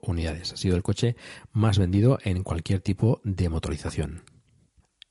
unidades. Ha sido el coche más vendido en cualquier tipo de motorización.